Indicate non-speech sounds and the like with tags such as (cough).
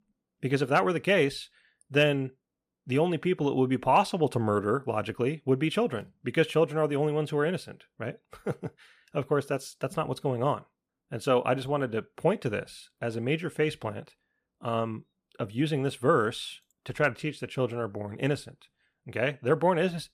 Because if that were the case, then the only people it would be possible to murder, logically, would be children, because children are the only ones who are innocent, right? (laughs) of course, that's that's not what's going on. And so I just wanted to point to this as a major face plant. Um of using this verse to try to teach that children are born innocent. Okay? They're born is